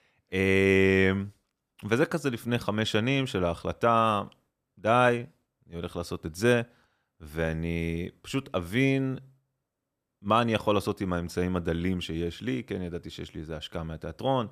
וזה כזה לפני חמש שנים של ההחלטה, די, אני הולך לעשות את זה, ואני פשוט אבין מה אני יכול לעשות עם האמצעים הדלים שיש לי, כן, ידעתי שיש לי איזה השקעה מהתיאטרון,